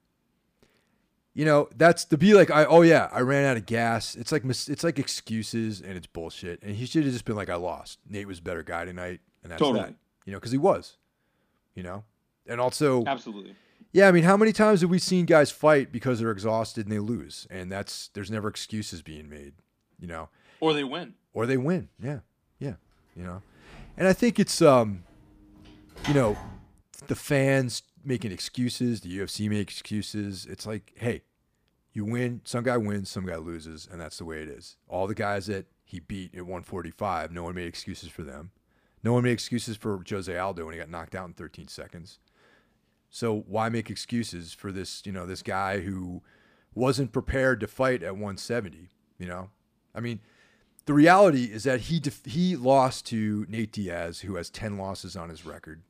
you know, that's to be like I oh yeah, I ran out of gas. It's like mis- it's like excuses and it's bullshit. And he should have just been like I lost. Nate was a better guy tonight and that's totally. that. You know, cuz he was. You know. And also Absolutely yeah, I mean, how many times have we seen guys fight because they're exhausted and they lose? And that's, there's never excuses being made, you know? Or they win. Or they win. Yeah. Yeah. You know? And I think it's, um you know, the fans making excuses, the UFC making excuses. It's like, hey, you win, some guy wins, some guy loses, and that's the way it is. All the guys that he beat at 145, no one made excuses for them. No one made excuses for Jose Aldo when he got knocked out in 13 seconds. So why make excuses for this, you know, this guy who wasn't prepared to fight at 170, you know? I mean, the reality is that he def- he lost to Nate Diaz who has 10 losses on his record